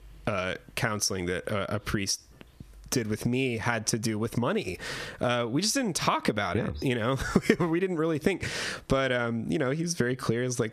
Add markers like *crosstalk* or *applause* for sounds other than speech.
uh counseling that uh, a priest did with me had to do with money. Uh, we just didn't talk about it, yeah. you know. *laughs* we didn't really think but um, you know, he was very clear He's